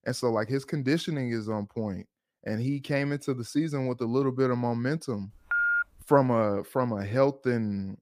And so, like, his conditioning is on point, and he came into the season with a little bit of momentum from a from a health and